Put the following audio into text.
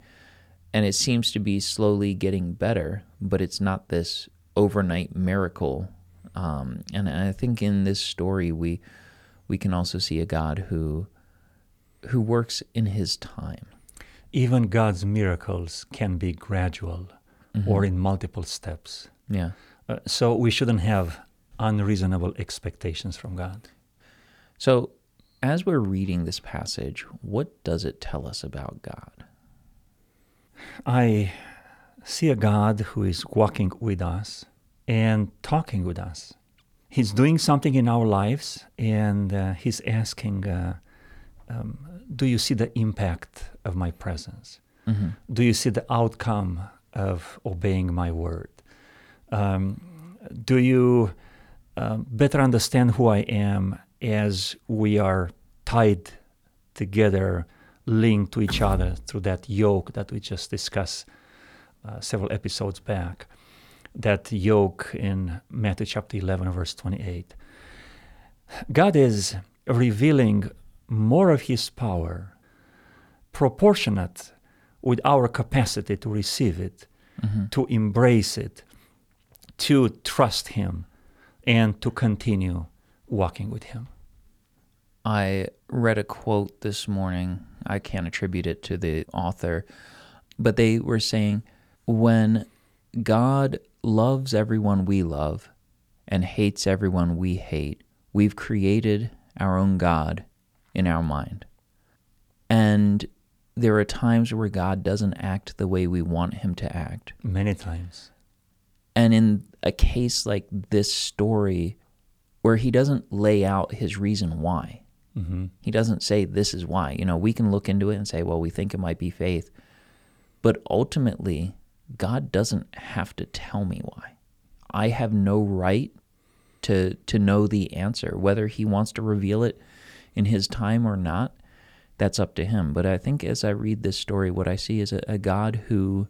and it seems to be slowly getting better but it's not this overnight miracle um, and i think in this story we we can also see a God who, who works in his time. Even God's miracles can be gradual mm-hmm. or in multiple steps. Yeah. Uh, so we shouldn't have unreasonable expectations from God. So as we're reading this passage, what does it tell us about God? I see a God who is walking with us and talking with us. He's doing something in our lives and uh, he's asking uh, um, Do you see the impact of my presence? Mm-hmm. Do you see the outcome of obeying my word? Um, do you uh, better understand who I am as we are tied together, linked to each other through that yoke that we just discussed uh, several episodes back? that yoke in Matthew chapter 11 verse 28 God is revealing more of his power proportionate with our capacity to receive it mm-hmm. to embrace it to trust him and to continue walking with him I read a quote this morning I can't attribute it to the author but they were saying when God loves everyone we love and hates everyone we hate. We've created our own God in our mind. And there are times where God doesn't act the way we want him to act. Many times. And in a case like this story, where he doesn't lay out his reason why, mm-hmm. he doesn't say, This is why. You know, we can look into it and say, Well, we think it might be faith. But ultimately, God doesn't have to tell me why. I have no right to to know the answer. Whether he wants to reveal it in his time or not, that's up to him. But I think as I read this story, what I see is a, a God who